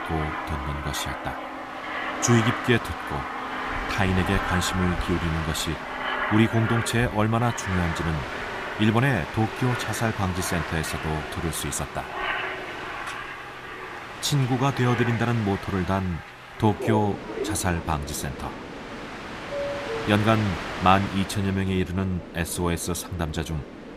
듣는 것이었다. 주의 깊게 듣고 타인에게 관심을 기울이는 것이 우리 공동체에 얼마나 중요한지는 일본의 도쿄 자살방지센터에서도 들을 수 있었다. 친구가 되어드린다는 모토를 단 도쿄 자살방지센터. 연간 만 2천여 명에 이르는 SOS 상담자 중